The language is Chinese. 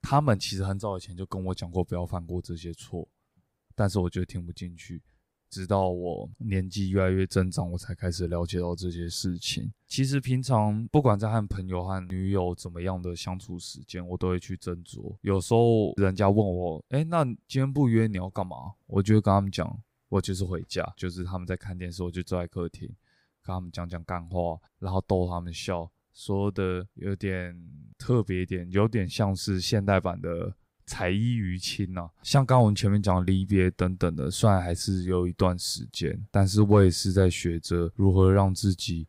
他们其实很早以前就跟我讲过不要犯过这些错，但是我觉得听不进去，直到我年纪越来越增长，我才开始了解到这些事情。其实平常不管在和朋友和女友怎么样的相处时间，我都会去斟酌。有时候人家问我，诶、欸，那今天不约你要干嘛？我就會跟他们讲。我就是回家，就是他们在看电视，我就坐在客厅跟他们讲讲干话，然后逗他们笑，说的有点特别点，有点像是现代版的《彩衣娱亲》啊，像刚,刚我们前面讲的离别等等的，虽然还是有一段时间，但是我也是在学着如何让自己